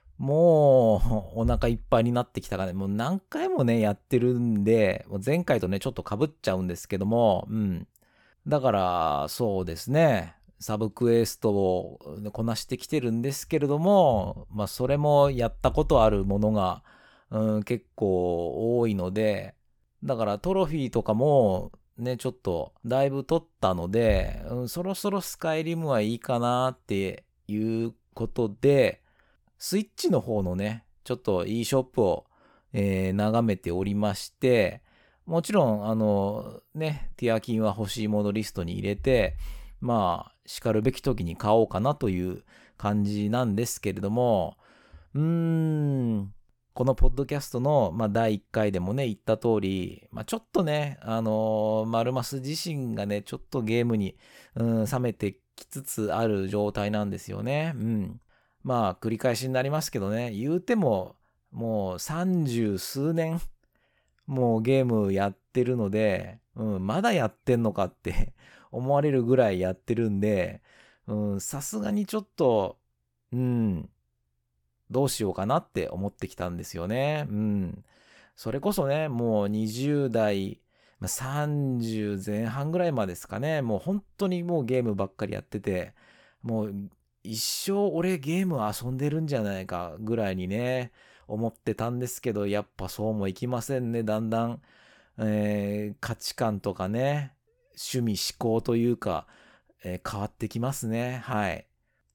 もうお腹いっぱいになってきたかねもう何回もねやってるんで前回とねちょっとかぶっちゃうんですけどもうんだからそうですねサブクエストをこなしてきてるんですけれどもまあそれもやったことあるものがうん結構多いのでだからトロフィーとかもね、ちょっとだいぶ取ったので、うん、そろそろスカイリムはいいかなっていうことでスイッチの方のねちょっと e いいショップを、えー、眺めておりましてもちろんあのねティアキンは欲しいものリストに入れてまあしかるべき時に買おうかなという感じなんですけれどもうーんこのポッドキャストの、まあ、第1回でもね、言った通り、まあ、ちょっとね、あのー、〇マ,マス自身がね、ちょっとゲームに、うん、冷めてきつつある状態なんですよね。うん、まあ、繰り返しになりますけどね、言うても、もう30数年、もうゲームやってるので、うん、まだやってんのかって 思われるぐらいやってるんで、さすがにちょっと、うん。どううしよよかなって思ってて思きたんですよね、うん、それこそねもう20代30前半ぐらいまでですかねもう本当にもうゲームばっかりやっててもう一生俺ゲーム遊んでるんじゃないかぐらいにね思ってたんですけどやっぱそうもいきませんねだんだん、えー、価値観とかね趣味思考というか、えー、変わってきますね